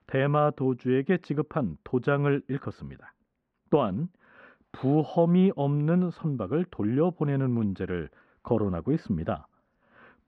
대마도주에게 지급한 도장을 읽었습니다 또한 부험이 없는 선박을 돌려보내는 문제를 거론하고 있습니다